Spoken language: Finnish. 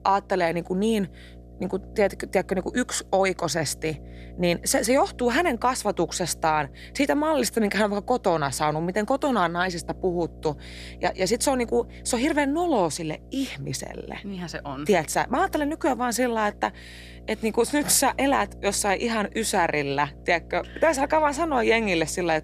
ajattelee niin, niin kuin, tiedätkö, tiedätkö niin kuin niin se, se, johtuu hänen kasvatuksestaan, siitä mallista, minkä niin hän on vaikka kotona saanut, miten kotona on naisista puhuttu. Ja, ja sitten se, on, niin kuin, se on hirveän nolo sille ihmiselle. Niinhän se on. Tiedätkö? Mä ajattelen nykyään vaan sillä että et niin kuin, s- nyt sä elät jossain ihan ysärillä. Tiedätkö? Pitäisi alkaa vaan sanoa jengille sillä